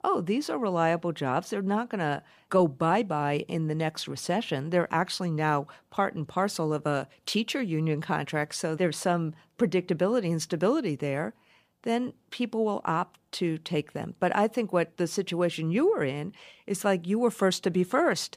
oh, these are reliable jobs, they're not going to go bye bye in the next recession. They're actually now part and parcel of a teacher union contract. So there's some predictability and stability there. Then people will opt to take them. But I think what the situation you were in is like you were first to be first